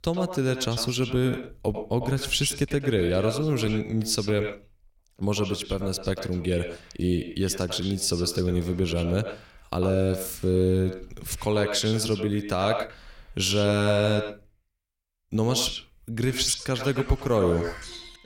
ma tyle czasu, żeby ograć wszystkie te gry? Ja rozumiem, że nic sobie może być pewne spektrum gier i jest tak, że nic sobie z tego nie wybierzemy, ale w, w Collection zrobili tak, że. No masz gry wszystk- każdego pokroju.